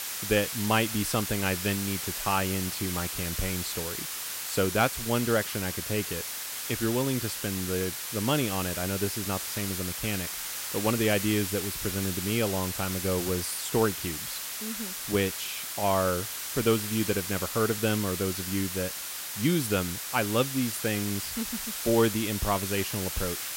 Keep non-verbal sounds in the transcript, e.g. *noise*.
that might be something i then need to tie into my campaign story. So that's one direction i could take it. If you're willing to spend the the money on it. I know this is not the same as a mechanic, but one of the ideas that was presented to me a long time ago was story cubes, mm-hmm. which are for those of you that have never heard of them or those of you that use them. I love these things *laughs* for the improvisational approach.